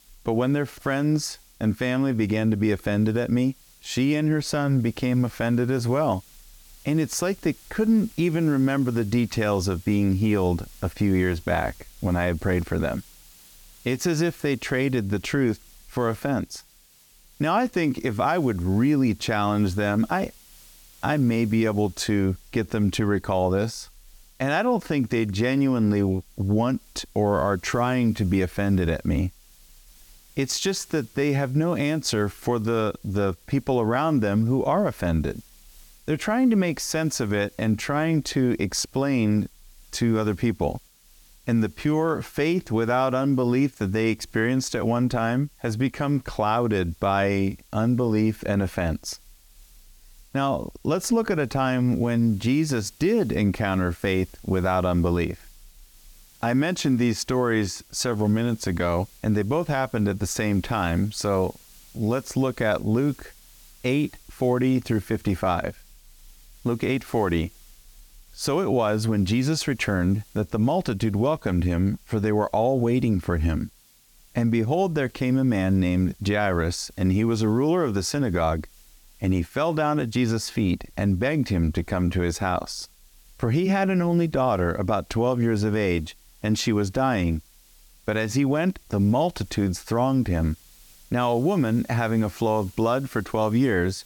But when their friends and family began to be offended at me, she and her son became offended as well and it's like they couldn't even remember the details of being healed a few years back when i had prayed for them it's as if they traded the truth for offense now i think if i would really challenge them i i may be able to get them to recall this and i don't think they genuinely want or are trying to be offended at me it's just that they have no answer for the the people around them who are offended they're trying to make sense of it and trying to explain to other people and the pure faith without unbelief that they experienced at one time has become clouded by unbelief and offense now let's look at a time when jesus did encounter faith without unbelief i mentioned these stories several minutes ago and they both happened at the same time so let's look at luke 8:40 through 55 luke 8:40 so it was when jesus returned that the multitude welcomed him for they were all waiting for him. and behold there came a man named jairus and he was a ruler of the synagogue and he fell down at jesus feet and begged him to come to his house for he had an only daughter about twelve years of age and she was dying but as he went the multitudes thronged him now a woman having a flow of blood for twelve years.